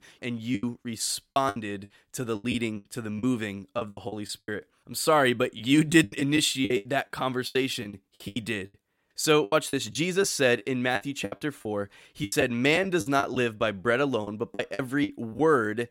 and you responded to the leading to the moving of the Holy Spirit. I'm sorry, but you didn't initiate that conversation. He did. So, watch this. Jesus said in Matthew chapter 4, he said, Man does not live by bread alone, but by every word